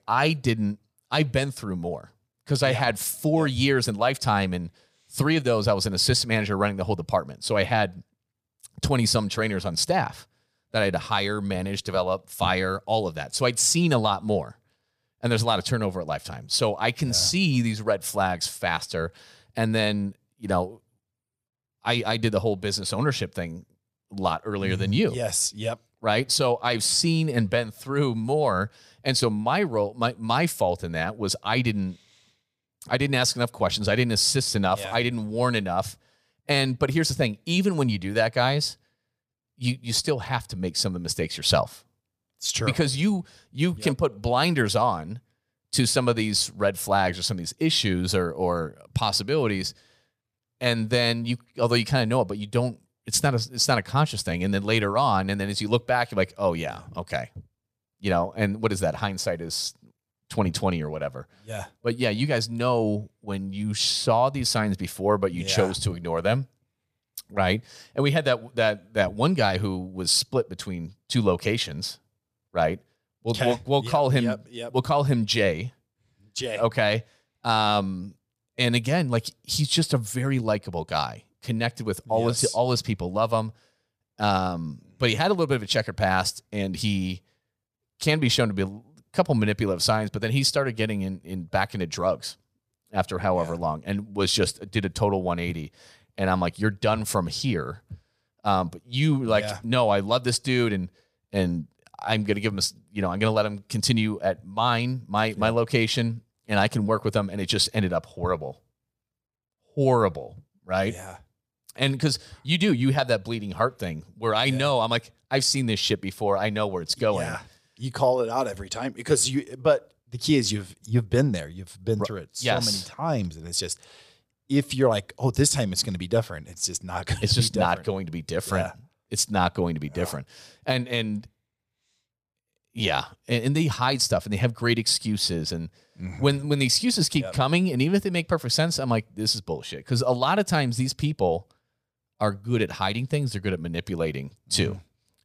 I didn't. I've been through more. Because I had four yeah. years in Lifetime, and three of those I was an assistant manager running the whole department. So I had twenty-some trainers on staff that I had to hire, manage, develop, fire, all of that. So I'd seen a lot more, and there's a lot of turnover at Lifetime. So I can yeah. see these red flags faster, and then you know, I I did the whole business ownership thing a lot earlier mm-hmm. than you. Yes. Yep. Right. So I've seen and been through more, and so my role, my my fault in that was I didn't i didn't ask enough questions i didn't assist enough yeah. i didn't warn enough and but here's the thing even when you do that guys you you still have to make some of the mistakes yourself it's true because you you yep. can put blinders on to some of these red flags or some of these issues or or possibilities and then you although you kind of know it but you don't it's not a it's not a conscious thing and then later on and then as you look back you're like oh yeah okay you know and what is that hindsight is 2020 or whatever. Yeah. But yeah, you guys know when you saw these signs before, but you yeah. chose to ignore them. Right. And we had that that that one guy who was split between two locations, right? We'll we'll, we'll call yep, him yep, yep. we'll call him Jay. Jay. Okay. Um, and again, like he's just a very likable guy, connected with all yes. his all his people. Love him. Um, but he had a little bit of a checker past and he can be shown to be couple manipulative signs but then he started getting in in back into drugs after however yeah. long and was just did a total 180 and i'm like you're done from here um but you like yeah. no i love this dude and and i'm gonna give him a, you know i'm gonna let him continue at mine my yeah. my location and i can work with them and it just ended up horrible horrible right yeah and because you do you have that bleeding heart thing where i yeah. know i'm like i've seen this shit before i know where it's going yeah. You call it out every time because you. But the key is you've you've been there, you've been right. through it so yes. many times, and it's just if you're like, oh, this time it's going to be different. It's just not. Gonna it's to just be not going to be different. Yeah. It's not going to be yeah. different, and and yeah, and they hide stuff and they have great excuses. And mm-hmm. when when the excuses keep yep. coming, and even if they make perfect sense, I'm like, this is bullshit. Because a lot of times these people are good at hiding things. They're good at manipulating too. Yeah.